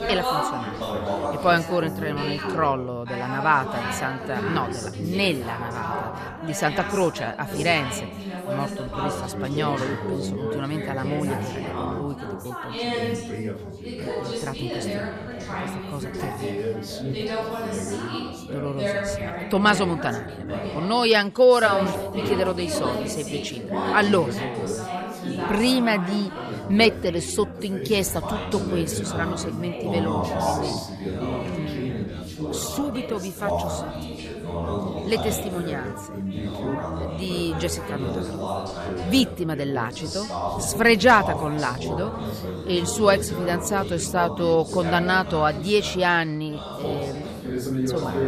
e la funzionaria e poi ancora entriamo nel crollo della navata di Santa no, della, nella navata di Santa Croce a Firenze è morto un turista spagnolo io penso continuamente alla moglie che era lì con lui che di colpo a un certo punto è, è entrato in, questo, in questa cosa terribile dolorosissima. Tommaso Montanari avremo con noi ancora un... Mi chiederò dei soldi Save the Children. Allora, prima di mettere sotto inchiesta tutto questo, saranno segmenti veloci, quindi mh, subito vi faccio sentire le testimonianze di Jessica Notaro, vittima dell'acido, sfregiata con l'acido e il suo ex fidanzato è stato condannato a dieci anni, ehm, insomma